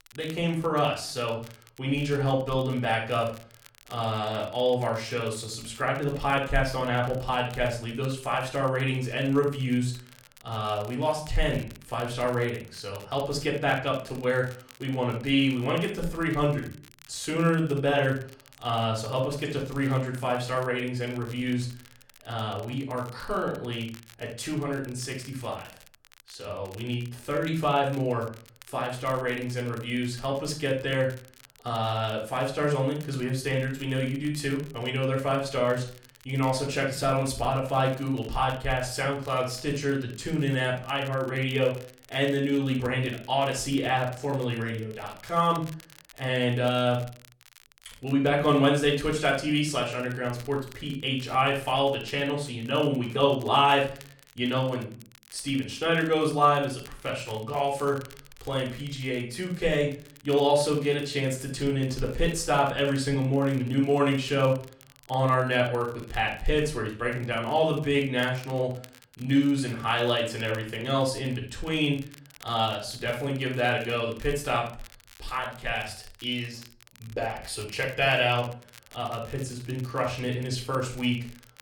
they came for us. So we need your help building back up uh, all of our shows. So subscribe to the podcast on Apple Podcast. Leave those five star ratings and reviews. Uh, we lost 10 five star ratings. So help us get back up to where we want to be. We want to get to 300. Sooner the better. Uh, so help us get to 300 five star ratings and reviews. Uh, we are currently at 265. So we need 35 more five star ratings and reviews. Help us get there. Uh, five stars only because we have standards. We know you do too, and we know they're five stars. You can also check us out on Spotify, Google Podcasts, SoundCloud, Stitcher, the TuneIn app, iHeartRadio, and the newly branded Odyssey app (formerly Radio.com). And uh, we'll be back on Wednesday. Twitch.tv/UndergroundSportsPHI. Follow the channel so you know when we go live. You know when Steven Schneider goes live as a professional golfer playing PGA 2K. You'll also get a chance to tune into the Pit Stop every single morning, the new morning show. On our network with Pat Pitts, where he's breaking down all the big national news and highlights and everything else in between. Uh, so definitely give that a go. The Pit Stop podcast is back, so check that out. Uh, Pitts has been crushing it in his first week